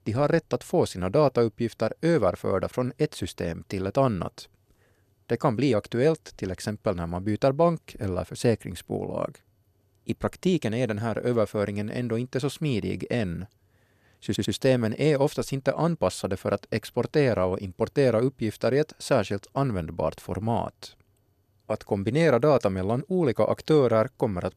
de har rätt att få sina datauppgifter överförda från ett system till ett annat. Det kan bli aktuellt till exempel när man byter bank eller försäkringsbolag. I praktiken är den här överföringen ändå inte så smidig än. Systemen är oftast inte anpassade för att exportera och importera uppgifter i ett särskilt användbart format. Att kombinera data mellan olika aktörer kommer